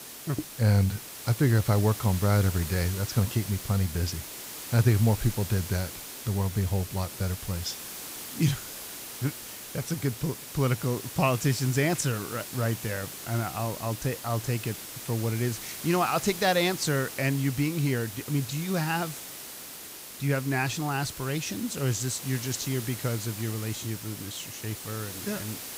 And I figure if I work on Brad every day, that's going to keep me plenty busy. And I think if more people did that, the world would be a whole lot better place. You know, that's a good pol- political politician's answer right, right there. And I'll I'll take I'll take it f- for what it is. You know, I'll take that answer. And you being here, do, I mean, do you have do you have national aspirations, or is this you're just here because of your relationship with Mr. Schaefer? And yeah.